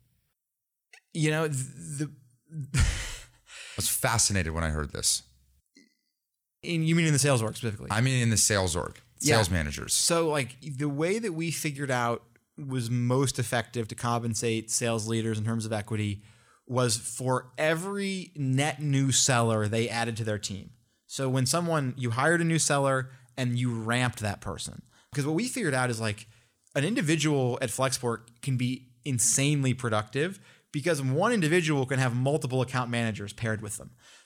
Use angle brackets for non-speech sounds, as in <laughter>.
You know, the. <laughs> I was fascinated when I heard this. In, you mean in the sales org specifically? I mean in the sales org, sales yeah. managers. So, like, the way that we figured out was most effective to compensate sales leaders in terms of equity was for every net new seller they added to their team. So, when someone, you hired a new seller and you ramped that person. Because what we figured out is like an individual at Flexport can be insanely productive. Because one individual can have multiple account managers paired with them.